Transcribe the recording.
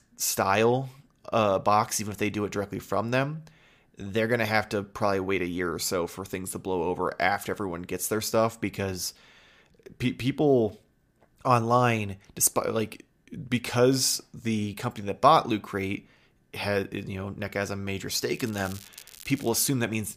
style uh, box, even if they do it directly from them, they're going to have to probably wait a year or so for things to blow over after everyone gets their stuff because pe- people online, despite like because the company that bought Loot Crate had, you know, NEC has a major stake in them. People assume that means